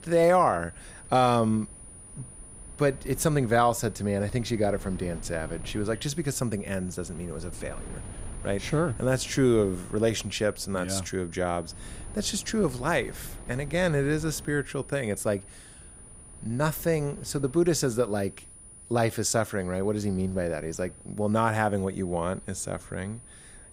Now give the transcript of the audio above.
they are. Um, but it's something val said to me and i think she got it from dan savage she was like just because something ends doesn't mean it was a failure right sure and that's true of relationships and that's yeah. true of jobs that's just true of life and again it is a spiritual thing it's like nothing so the buddha says that like life is suffering right what does he mean by that he's like well not having what you want is suffering